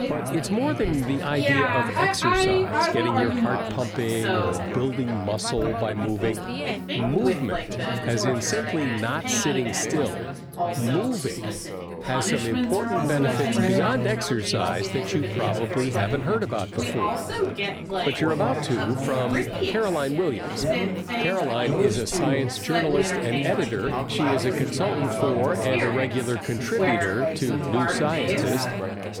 But it's more than the idea of exercise, getting your heart pumping or building muscle by moving. Movement, as in simply not sitting still, moving has some important benefits beyond exercise that you probably haven't heard about before. But you're about to from Caroline Williams. Caroline is a science journalist and editor. She is a consultant for and a regular contributor to New Scientist.